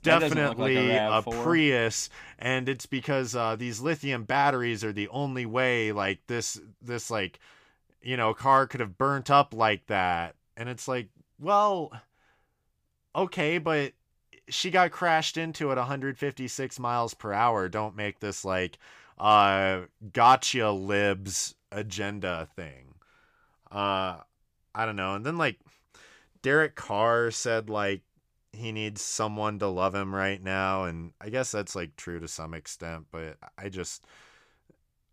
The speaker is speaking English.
definitely like a, a Prius, and it's because, uh, these lithium batteries are the only way, like, this this, like, you know, car could have burnt up like that. And it's like, well, okay, but she got crashed into at 156 miles per hour. Don't make this, like, uh, gotcha libs agenda thing. Uh... I don't know. And then, like, Derek Carr said, like, he needs someone to love him right now. And I guess that's, like, true to some extent. But I just.